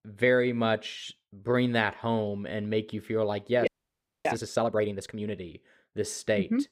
very much bring that home and make you feel like, yes, yeah. this is celebrating this community, this state.